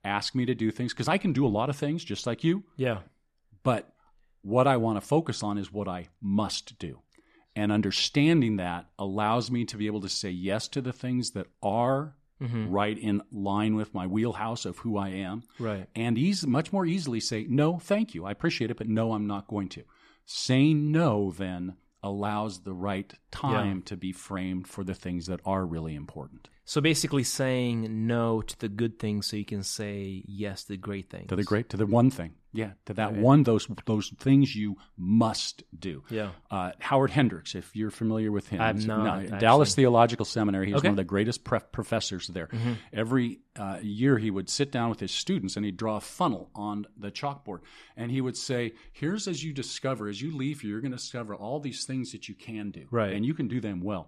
ask me to do things, because I can do a lot of things just like you. Yeah. But what I want to focus on is what I must do. And understanding that allows me to be able to say yes to the things that are mm-hmm. right in line with my wheelhouse of who I am right. and easy, much more easily say, no, thank you. I appreciate it, but no, I'm not going to. Saying no then allows the right time yeah. to be framed for the things that are really important. So basically saying no to the good things so you can say yes to the great things. To the great, to the one thing. Yeah, to that, that one, those those things you must do. Yeah. Uh, Howard Hendricks, if you're familiar with him. i not. No, Dallas Theological Seminary, he was okay. one of the greatest pre- professors there. Mm-hmm. Every uh, year, he would sit down with his students and he'd draw a funnel on the chalkboard. And he would say, Here's as you discover, as you leave here, you're going to discover all these things that you can do. Right. And you can do them well.